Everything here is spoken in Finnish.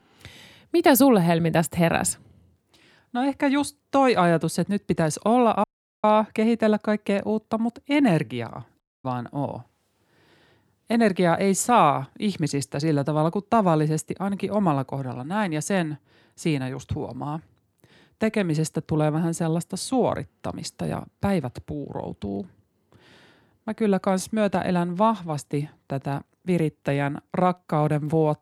Mitä sulle Helmi tästä heräs? No ehkä just toi ajatus, että nyt pitäisi olla aikaa kehitellä kaikkea uutta, mutta energiaa vaan ole. Energia ei saa ihmisistä sillä tavalla kuin tavallisesti, ainakin omalla kohdalla näin ja sen siinä just huomaa. Tekemisestä tulee vähän sellaista suorittamista ja päivät puuroutuu. Mä kyllä kans myötä elän vahvasti tätä virittäjän rakkauden